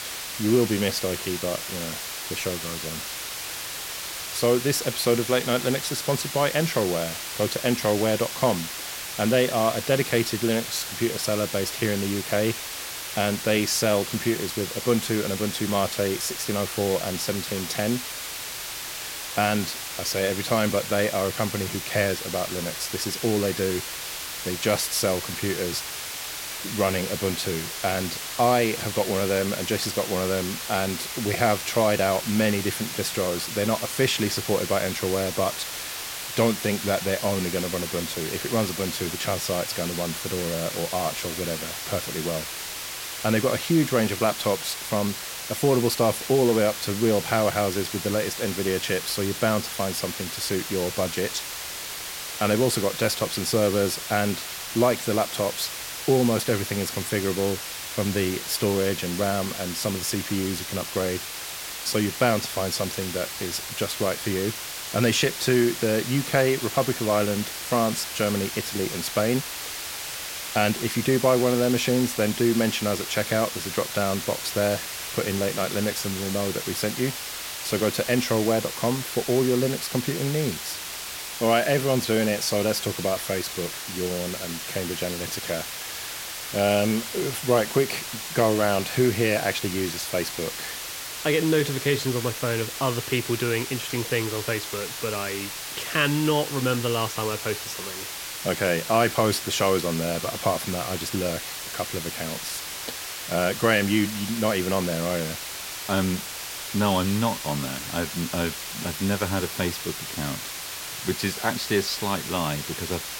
you will be missed, iKey, but, you know, the show goes on. So this episode of Late Night Linux is sponsored by Entroware. Go to entroware.com. And they are a dedicated Linux computer seller based here in the UK. And they sell computers with Ubuntu and Ubuntu Mate 16.04 and 17.10 and i say it every time but they are a company who cares about linux this is all they do they just sell computers running ubuntu and i have got one of them and jesse's got one of them and we have tried out many different distros they're not officially supported by entraware but don't think that they're only going to run ubuntu if it runs ubuntu the chance are it's going to run fedora or arch or whatever perfectly well and they've got a huge range of laptops from affordable stuff all the way up to real powerhouses with the latest NVIDIA chips. So you're bound to find something to suit your budget. And they've also got desktops and servers. And like the laptops, almost everything is configurable from the storage and RAM and some of the CPUs you can upgrade. So you're bound to find something that is just right for you. And they ship to the UK, Republic of Ireland, France, Germany, Italy, and Spain. And if you do buy one of their machines, then do mention us at checkout. There's a drop down box there. Put in late night Linux and they'll know that we sent you. So go to introware.com for all your Linux computing needs. All right, everyone's doing it. So let's talk about Facebook, Yawn, and Cambridge Analytica. Um, right, quick go around. Who here actually uses Facebook? I get notifications on my phone of other people doing interesting things on Facebook, but I cannot remember the last time I posted something. Okay, I post the shows on there, but apart from that, I just lurk a couple of accounts. Uh, Graham, you, you're not even on there, are you? Um, no, I'm not on there. I've, I've, I've never had a Facebook account, which is actually a slight lie because I've